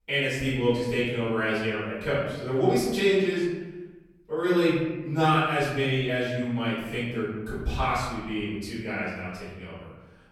and that Steve Wilkes is taking over as the interim head coach. So there will be some changes, but really not as many as you might think there could possibly be with two guys now taking over.